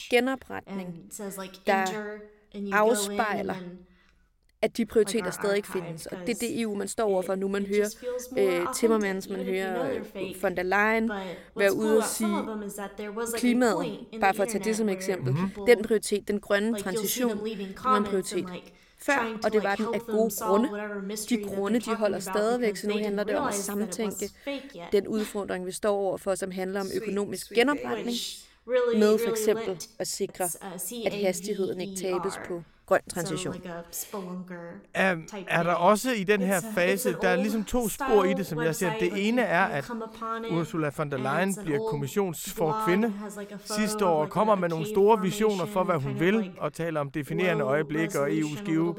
genopretning, der afspejler, at de prioriteter stadig findes. Og det er det EU, man står overfor. for, nu. Man hører øh, Timmermans, man hører øh, von der Leyen være ude og sige klimaet. Bare for at tage det som eksempel. Mm-hmm. Den prioritet, den grønne transition, det var en prioritet før, og det var den af gode grunde de grunde, de holder stadigvæk, så nu handler det om at samtænke den udfordring, vi står overfor, som handler om økonomisk genopretning, med for eksempel at sikre, at hastigheden ikke tabes på grøn transition. Er, er, der også i den her fase, der er ligesom to spor i det, som jeg siger. Det ene er, at Ursula von der Leyen bliver kommissionsforkvinde sidste år og kommer med nogle store visioner for, hvad hun vil, og taler om definerende øjeblik og EU's